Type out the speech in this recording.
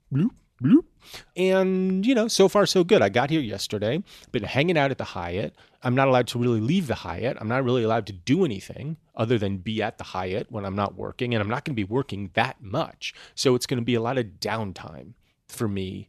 bloop. And, you know, so far so good. I got here yesterday, been hanging out at the Hyatt. I'm not allowed to really leave the Hyatt. I'm not really allowed to do anything other than be at the Hyatt when I'm not working. And I'm not going to be working that much. So it's going to be a lot of downtime for me